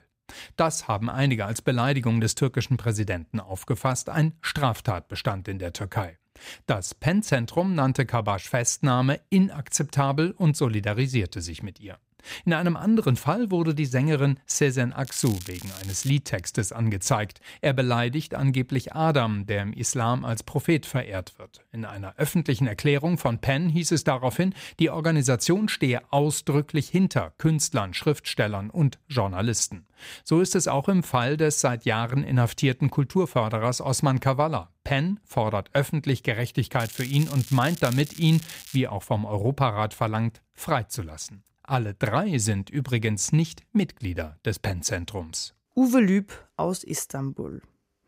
Das haben einige als Beleidigung des türkischen Präsidenten aufgefasst. Ein Straftatbestand in der Türkei. Das PEN-Zentrum nannte Kabasch Festnahme inakzeptabel und solidarisierte sich mit ihr. In einem anderen Fall wurde die Sängerin Sezen Aksu wegen eines Liedtextes angezeigt. Er beleidigt angeblich Adam, der im Islam als Prophet verehrt wird. In einer öffentlichen Erklärung von Penn hieß es daraufhin, die Organisation stehe ausdrücklich hinter Künstlern, Schriftstellern und Journalisten. So ist es auch im Fall des seit Jahren inhaftierten Kulturförderers Osman Kavala. Penn fordert öffentlich Gerechtigkeit für ihn und meint damit, ihn, wie auch vom Europarat verlangt, freizulassen. Alle drei sind übrigens nicht Mitglieder des PEN-Zentrums. Uwe Lüb aus Istanbul.